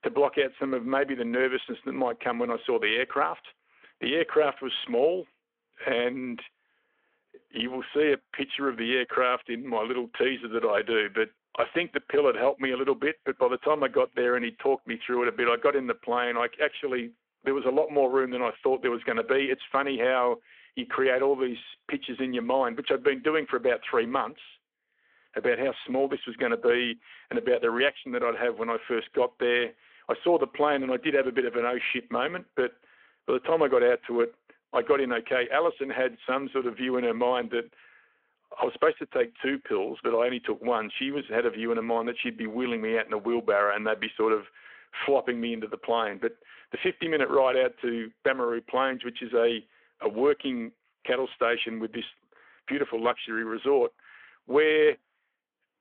To block out some of maybe the nervousness that might come when I saw the aircraft. The aircraft was small, and you will see a picture of the aircraft in my little teaser that I do. But I think the pill had helped me a little bit. But by the time I got there and he talked me through it a bit, I got in the plane. I actually, there was a lot more room than I thought there was going to be. It's funny how you create all these pictures in your mind, which I'd been doing for about three months, about how small this was going to be and about the reaction that I'd have when I first got there. I saw the plane and I did have a bit of an oh shit moment, but by the time I got out to it, I got in okay. Alison had some sort of view in her mind that I was supposed to take two pills, but I only took one. She was, had a view in her mind that she'd be wheeling me out in a wheelbarrow and they'd be sort of flopping me into the plane. But the 50 minute ride out to Bamaroo Plains, which is a, a working cattle station with this beautiful luxury resort, where